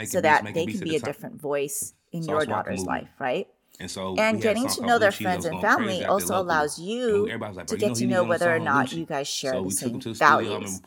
so that they can be a different voice in your daughter's life, right? And getting to know their friends and family also allows you to get to know whether or not you guys share the same values,